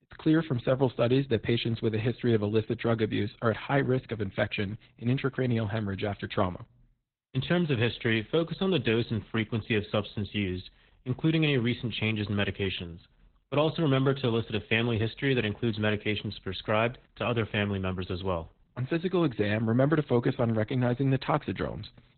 It's clear from several studies that patients with a history of illicit drug abuse are at high risk of infection and intracranial hemorrhage after trauma. In terms of history, focus on the dose and frequency of substance used, including any recent changes in medications. But also remember to elicit a family history that includes medications prescribed to other family members as well. On physical exam, remember to focus on recognizing the toxidromes.